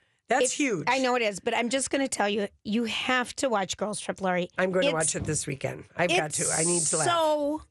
That's if, huge. I know it is, but I'm just going to tell you: you have to watch *Girls Trip*, Laurie. I'm going it's, to watch it this weekend. I've got to. I need to. laugh. So